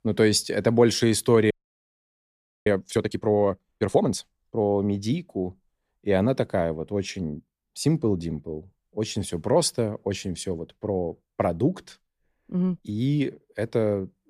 Ну, то есть это больше история все-таки про перформанс, про медийку. И она такая вот очень simple-dimple. Очень все просто, очень все вот про продукт. Mm-hmm. И это